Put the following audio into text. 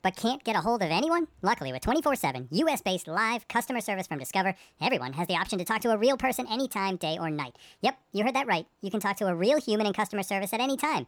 but can't get a hold of anyone? Luckily, with 24-7 US-based live customer service from Discover, everyone has the option to talk to a real person anytime, day or night. Yep, you heard that right. You can talk to a real human in customer service at any time.